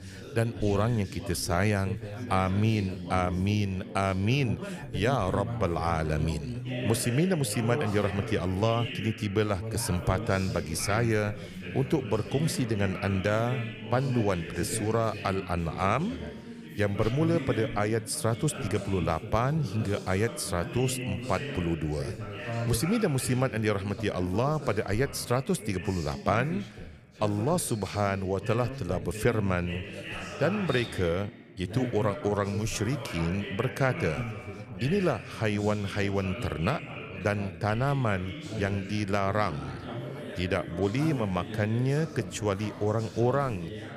dan orang yang kita sayang. Amin, amin, amin. Ya Rabbal Alamin. Muslimin dan muslimat yang dirahmati Allah, kini tibalah kesempatan bagi saya untuk berkongsi dengan anda panduan pada surah Al-An'am yang bermula pada ayat 138 hingga ayat 142. Muslimin dan muslimat yang dirahmati Allah pada ayat 138 Allah Subhanahu wa ta'ala telah berfirman dan mereka iaitu orang-orang musyrikin berkata inilah haiwan-haiwan ternak dan tanaman yang dilarang tidak boleh memakannya kecuali orang-orang